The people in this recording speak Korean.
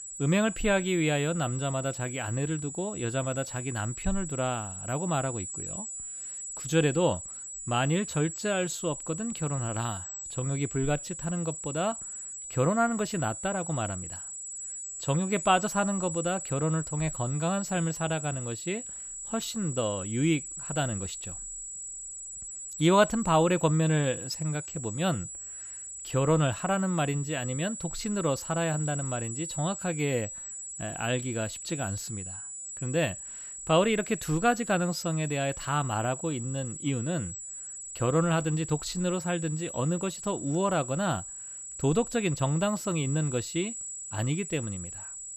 음행을 피하기 위하여 남자마다 자기 아내를 두고 여자마다 자기 남편을 두라라고 말하고 있고요. 9절에도 만일 절제할 수 없거든 결혼하라. 정욕이 불같이 타는 것보다 결혼하는 것이 낫다라고 말합니다. 정욕에 빠져 사는 것보다 결혼을 통해 건강한 삶을 살아가는 것이 훨씬 더 유익하다는 것이죠. 이와 같은 바울의 권면을 생각해 보면 결혼을 하라는 말인지 아니면 독신으로 살아야 한다는 말인지 정확하게 알기가 쉽지가 않습니다. 그런데 바울이 이렇게 두 가지 가능성에 대하여 다 말하고 있는 이유는 결혼을 하든지 독신으로 살든지 어느 것이 더 우월하거나 도덕적인 정당성이 있는 것이 아니기 때문입니다.